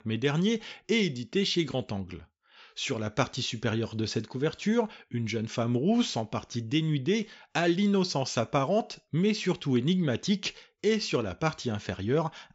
mai dernier et édité chez Grand Angle. Sur la partie supérieure de cette couverture, une jeune femme rousse, en partie dénudée, a l'innocence apparente mais surtout énigmatique, et sur la partie inférieure,